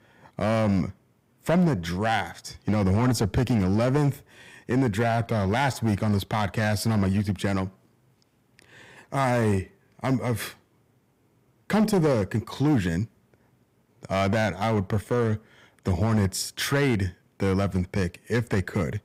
um, from the draft. You know, the Hornets are picking 11th in the draft uh, last week on this podcast and on my YouTube channel. I, I'm, I've come to the conclusion uh, that I would prefer. The Hornets trade the 11th pick if they could.